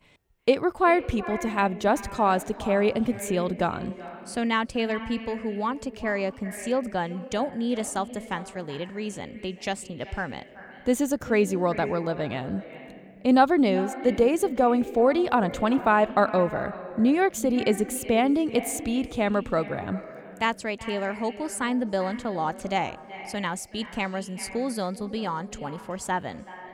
It required people to have just cause to carry a concealed gun. So now, Taylor, people who want to carry a concealed gun don't need a self defense related reason. They just need a permit. This is a crazy world that we're living in. In other news, the days of going 40 on a 25 are over. New York City is expanding its speed camera program. That's right, Taylor. Hochul signed the bill into law today. So now, speed cameras in school zones will be on 24 7.